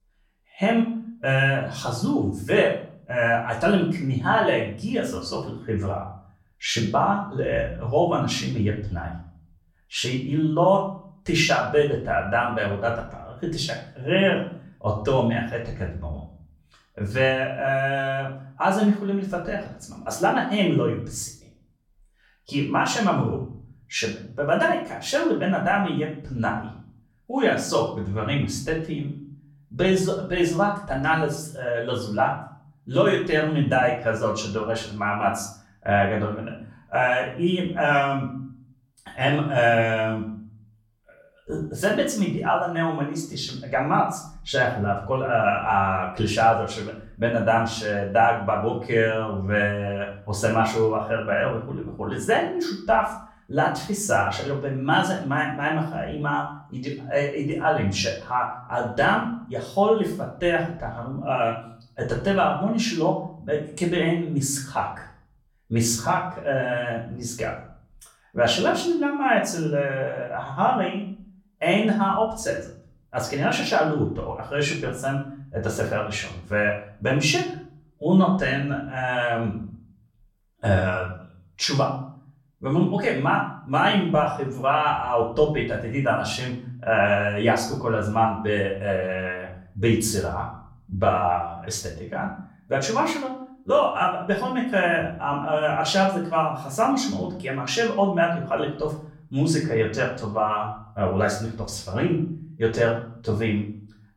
הם uh, חזו ו... Uh, הייתה להם כניעה להגיע סוף סוף לחברה שבה לרוב האנשים יהיה פנאי, שהיא לא תשעבד את האדם בעבודת הפרח, היא תשחרר אותו מהחטא הקדמו, ואז הם יכולים לפתח את עצמם. אז למה הם לא היו פסימים? כי מה שהם אמרו, שבוודאי שב- כאשר לבן אדם יהיה פנאי, הוא יעסוק בדברים אסתטיים, בעזרה באז... קטנה לז... לזולת, לא יותר מדי כזאת שדורשת מאמץ uh, גדול אם... Uh, מזה. Uh, uh, זה בעצם אידיאל הנאו-הומניסטי שגם מרקס שייך אליו, כל uh, הקלישאה הזאת של בן אדם שדאג בבוקר ועושה משהו אחר בערב וכולי וכולי. זה משותף לתפיסה של הרבה מה זה, מה עם האידיאל, האידיאלים שהאדם יכול לפתח את ההרמ... את הטבע ההרמוני שלו כבעין משחק, משחק אה, נשגב. והשאלה שלי למה אצל ההארי אה, אין האופציה הזאת. אז כנראה ששאלו אותו אחרי שהוא פרסם את הספר הראשון, ובהמשך הוא נותן אה, אה, תשובה. ואומרים, אוקיי, מה, מה אם בחברה האוטופית עתידית אנשים אה, יעסקו כל הזמן ב, אה, ביצירה? באסתטיקה והתשובה שלו לא בכל מקרה עכשיו זה כבר חסר משמעות כי המחשב עוד מעט יוכל לכתוב מוזיקה יותר טובה או אולי לכתוב ספרים יותר טובים